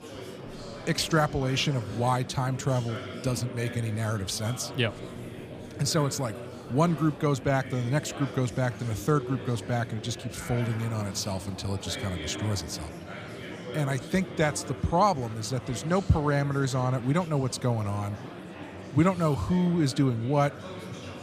extrapolation of why time travel doesn't make any narrative sense. Yeah. And so it's like one group goes back then the next group goes back then a third group goes back and it just keeps folding in on itself until it just kind of destroys itself and i think that's the problem is that there's no parameters on it we don't know what's going on we don't know who is doing what